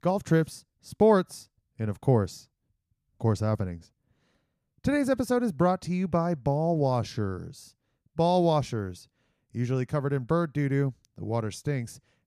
golf trips, sports, and of course, course happenings. Today's episode is brought to you by ball washers. Ball washers, usually covered in bird doo-doo, the water stinks,